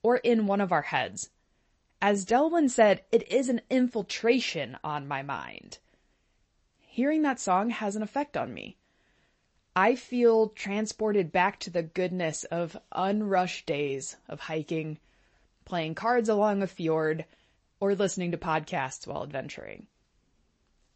or in one of our heads. As Delwyn said, it is an infiltration on my mind. Hearing that song has an effect on me. I feel transported back to the goodness of unrushed days of hiking, playing cards along a fjord, or listening to podcasts while adventuring.